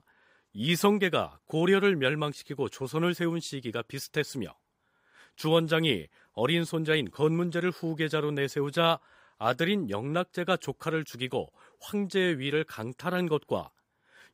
이성계가 고려를 멸망시키고 조선을 세운 시기가 비슷했으며 주원장이 어린 손자인 건문제를 후계자로 내세우자 아들인 영락제가 조카를 죽이고 황제의 위를 강탈한 것과